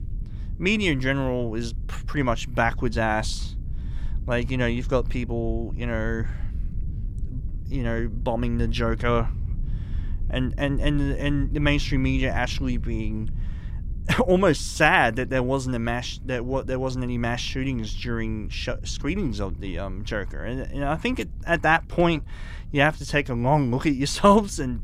Media in general is pretty much backwards-ass. Like you know, you've got people you know, you know bombing the Joker, and and and and the mainstream media actually being almost sad that there wasn't a mass, that what there wasn't any mass shootings during sh- screenings of the um Joker, and you know, I think it, at that point you have to take a long look at yourselves and